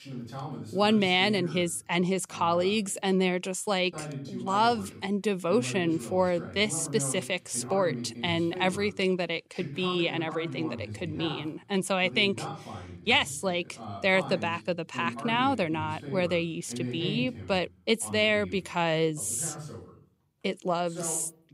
one man and his and his colleagues and they're just like love and devotion for this specific sport and everything that it could be and everything that it could mean. And so I think yes, like they're at the back of the pack now. They're not where they used to be, but it's there because it loves